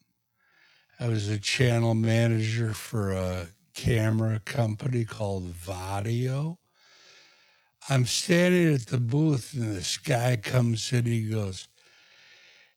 I was a channel manager for a camera company called Vadio. I'm standing at the booth and this guy comes in. He goes